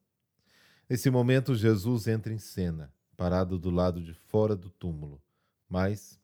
Nesse momento, Jesus entra em cena, parado do lado de fora do túmulo. Mas